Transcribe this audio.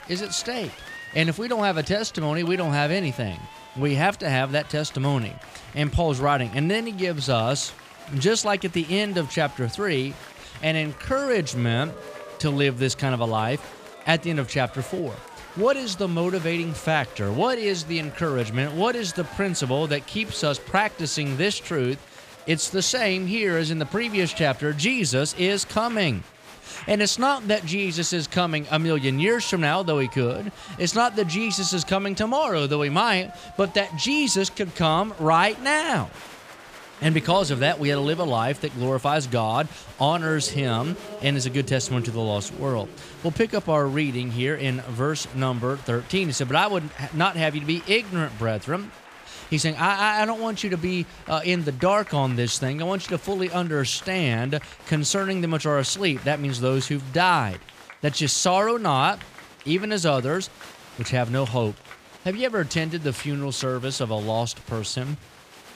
is at stake. And if we don't have a testimony, we don't have anything. We have to have that testimony. And Paul's writing. And then he gives us, just like at the end of chapter three, an encouragement to live this kind of a life. At the end of chapter four, what is the motivating factor? What is the encouragement? What is the principle that keeps us practicing this truth? It's the same here as in the previous chapter Jesus is coming. And it's not that Jesus is coming a million years from now, though he could. It's not that Jesus is coming tomorrow, though he might, but that Jesus could come right now. And because of that, we had to live a life that glorifies God, honors Him, and is a good testimony to the lost world. We'll pick up our reading here in verse number 13. He said, But I would not have you to be ignorant, brethren. He's saying, I, I don't want you to be uh, in the dark on this thing. I want you to fully understand concerning them which are asleep. That means those who've died, that you sorrow not, even as others which have no hope. Have you ever attended the funeral service of a lost person?